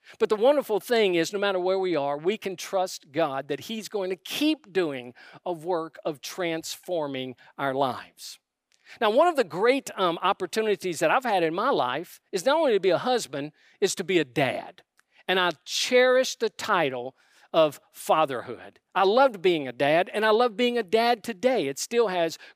but the wonderful thing is no matter where we are we can trust god that he's going to keep doing a work of transforming our lives now one of the great um, opportunities that i've had in my life is not only to be a husband is to be a dad and i cherish the title of fatherhood. I loved being a dad and I love being a dad today. It still has